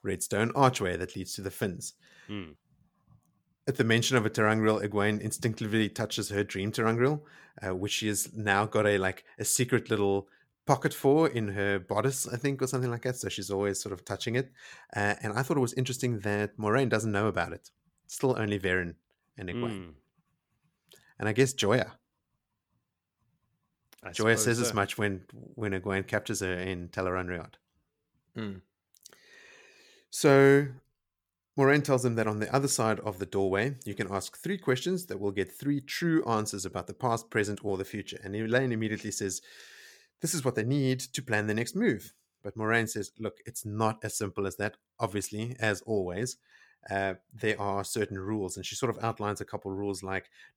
red stone archway that leads to the fins. Mm. At the mention of a tarangriel, Egwene instinctively touches her dream terangril uh, which she has now got a like a secret little Pocket four in her bodice, I think, or something like that. So she's always sort of touching it. Uh, and I thought it was interesting that Moraine doesn't know about it. It's still only Varen and Iguain. Mm. And I guess Joya. I Joya says so. as much when when Iguain captures her in Talaran mm. So Moraine tells him that on the other side of the doorway, you can ask three questions that will get three true answers about the past, present, or the future. And Elaine immediately says, this is what they need to plan the next move. But Moraine says, look, it's not as simple as that. Obviously, as always, uh, there are certain rules. And she sort of outlines a couple of rules like